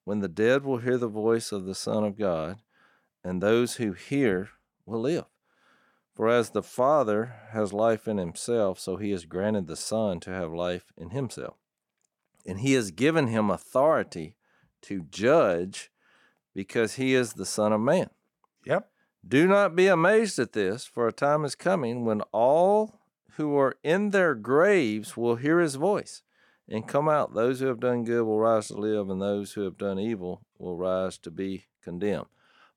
when the dead will hear the voice of the Son of God and those who hear will live. For as the Father has life in himself, so he has granted the Son to have life in himself. And he has given him authority to judge because he is the Son of Man. Yep. Do not be amazed at this, for a time is coming when all who are in their graves will hear his voice and come out. Those who have done good will rise to live, and those who have done evil will rise to be condemned.